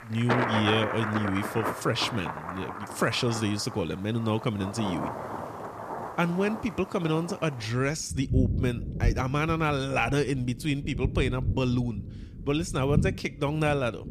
new year in u-e for freshmen. Like the freshers they used to call them. Men who are now coming into UE. And when people coming on to address the opening, a man on a ladder in between people playing a balloon. But listen, I want to kick down that